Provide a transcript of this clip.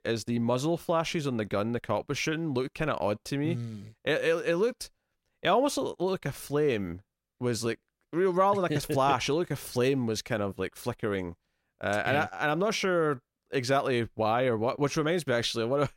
is the muzzle flashes on the gun the cop was shooting looked kind of odd to me mm. it, it, it looked it almost looked like a flame was like rather than like a flash it looked like a flame was kind of like flickering uh, yeah. and, I, and i'm not sure exactly why or what which reminds me actually one